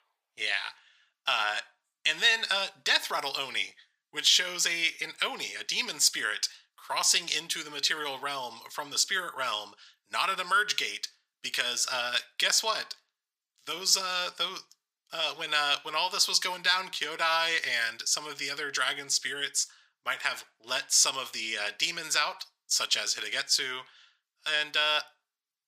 Yeah. Uh, and then uh death rattle Oni, which shows a an Oni, a demon spirit. Crossing into the material realm from the spirit realm, not at a merge gate, because uh, guess what? Those, uh, those, uh, when uh, when all this was going down, Kyodai and some of the other dragon spirits might have let some of the uh, demons out, such as hitogetsu and uh,